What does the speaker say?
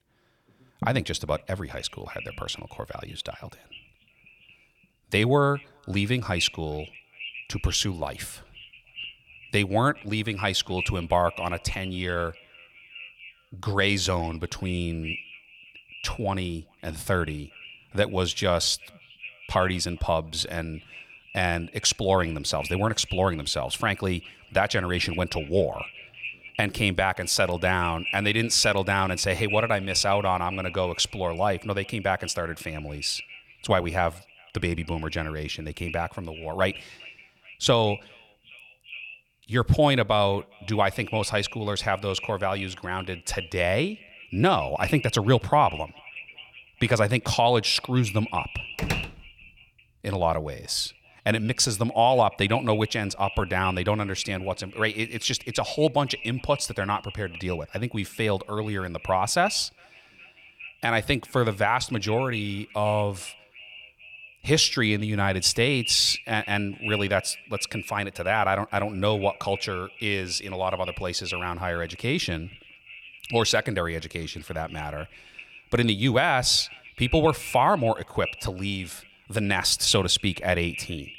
I think just about every high school had their personal core values dialed in. They were leaving high school to pursue life. They weren't leaving high school to embark on a 10-year gray zone between 20 and 30 that was just parties and pubs and and exploring themselves. They weren't exploring themselves. Frankly, that generation went to war. And came back and settled down, and they didn't settle down and say, Hey, what did I miss out on? I'm gonna go explore life. No, they came back and started families. That's why we have the baby boomer generation. They came back from the war, right? So, your point about do I think most high schoolers have those core values grounded today? No, I think that's a real problem because I think college screws them up in a lot of ways and it mixes them all up they don't know which ends up or down they don't understand what's right it's just it's a whole bunch of inputs that they're not prepared to deal with i think we failed earlier in the process and i think for the vast majority of history in the united states and really that's let's confine it to that i don't i don't know what culture is in a lot of other places around higher education or secondary education for that matter but in the us people were far more equipped to leave the nest, so to speak, at 18,